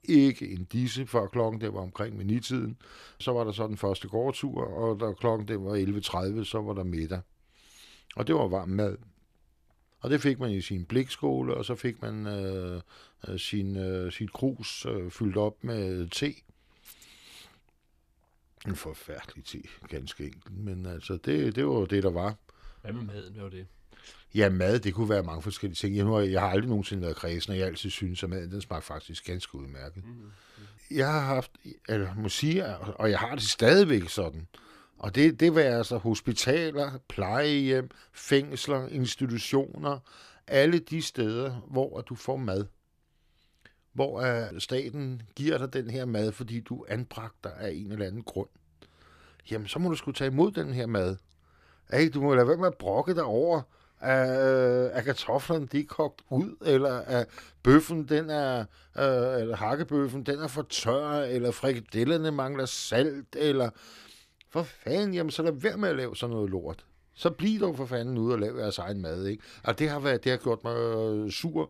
ikke en disse før klokken. Det var omkring ved tiden. Så var der så den første gårdtur. Og da klokken det var 11.30, så var der middag. Og det var varm mad. Og det fik man i sin blikskole og så fik man øh, sin, øh, sin krus øh, fyldt op med te. En forfærdelig te, ganske enkelt. Men altså, det, det var det, der var. Hvad med maden? Hvad var det? Ja, mad, det kunne være mange forskellige ting. Jeg, jeg har aldrig nogensinde været kredsen, og jeg har altid synes at maden smag faktisk ganske udmærket. Mm-hmm. Jeg har haft, eller altså, må sige, og jeg har det stadigvæk sådan... Og det, det vil altså hospitaler, plejehjem, fængsler, institutioner, alle de steder, hvor du får mad. Hvor uh, staten giver dig den her mad, fordi du anbragter af en eller anden grund. Jamen, så må du skulle tage imod den her mad. Ej, du må lade være med at brokke dig over, uh, uh, at, kartoflerne de er kogt ud, eller at uh, bøffen, den er, uh, eller hakkebøffen den er for tør, eller frikadellerne mangler salt, eller for fanden, jamen så lad være med at lave sådan noget lort. Så bliver du for fanden ude og lave jeres altså egen mad, ikke? Og altså, det har, været, det har gjort mig sur.